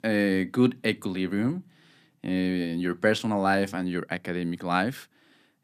a good equilibrium in your personal life and your academic life.